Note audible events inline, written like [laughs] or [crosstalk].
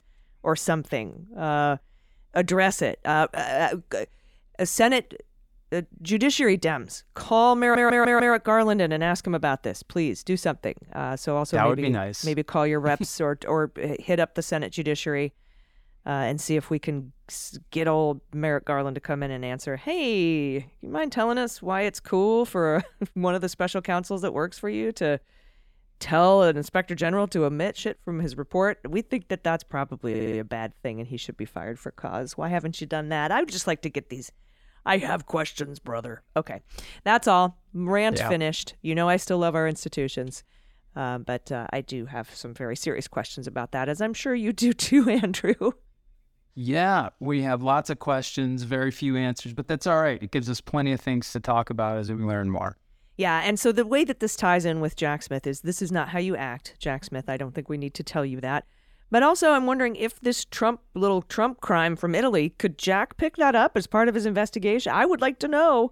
or something, Uh address it, uh, a Senate the judiciary dems call merrick garland in and ask him about this please do something uh, so also that would maybe, be nice. maybe call your reps [laughs] or, or hit up the senate judiciary uh, and see if we can get old merrick garland to come in and answer hey you mind telling us why it's cool for a, one of the special counsels that works for you to tell an inspector general to omit shit from his report we think that that's probably a bad thing and he should be fired for cause why haven't you done that i would just like to get these I have questions, brother. Okay. That's all. Rant yeah. finished. You know, I still love our institutions, uh, but uh, I do have some very serious questions about that, as I'm sure you do too, Andrew. Yeah. We have lots of questions, very few answers, but that's all right. It gives us plenty of things to talk about as we learn more. Yeah. And so the way that this ties in with Jack Smith is this is not how you act, Jack Smith. I don't think we need to tell you that. But also, I'm wondering if this Trump little Trump crime from Italy could Jack pick that up as part of his investigation. I would like to know.